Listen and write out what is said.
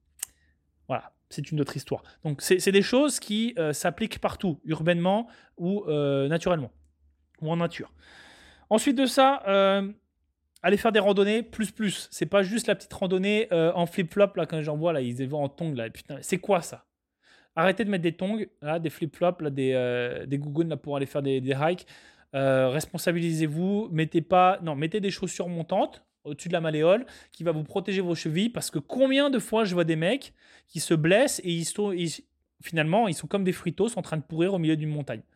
c'est une autre histoire. Donc, c'est, c'est des choses qui euh, s'appliquent partout, urbainement ou euh, naturellement, ou en nature. Ensuite de ça, euh, allez faire des randonnées plus plus. C'est pas juste la petite randonnée euh, en flip-flop, là, quand j'en gens ils les voient en tongs, là. Putain, c'est quoi ça Arrêtez de mettre des tongs, là, des flip-flops, là, des, euh, des gougouns, là, pour aller faire des, des hikes. Euh, responsabilisez-vous. Mettez, pas, non, mettez des chaussures montantes au-dessus de la malléole, qui va vous protéger vos chevilles, parce que combien de fois je vois des mecs qui se blessent et ils sont, ils, finalement ils sont comme des fritos, en train de pourrir au milieu d'une montagne.